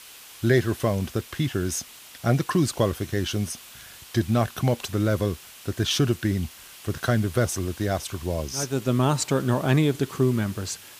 later found that Peter's and the crew's qualifications. Did not come up to the level that they should have been for the kind of vessel that the Astrid was. Neither the master nor any of the crew members